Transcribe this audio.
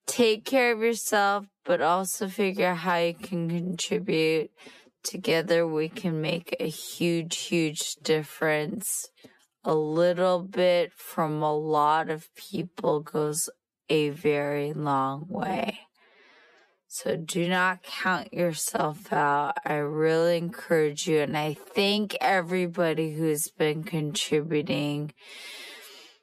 Take care of yourself, but also figure out how you can contribute. Together, we can make a huge, huge difference. A little bit from a lot of people goes a very long way. So, do not count yourself out. I really encourage you. And I thank everybody who's been contributing,